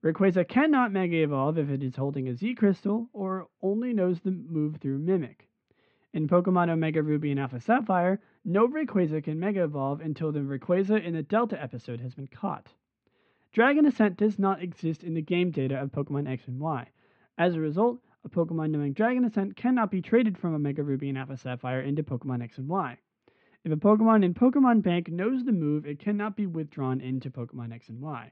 Rayquaza cannot Mega Evolve if it is holding a Z Crystal or only knows the move through Mimic. In Pokemon Omega Ruby and Alpha Sapphire, no Rayquaza can Mega Evolve until the Rayquaza in the Delta episode has been caught. Dragon Ascent does not exist in the game data of Pokemon X and Y. As a result, a Pokemon knowing Dragon Ascent cannot be traded from a Mega Ruby and Alpha Sapphire into Pokemon X and Y. If a Pokemon in Pokemon Bank knows the move, it cannot be withdrawn into Pokemon X and Y.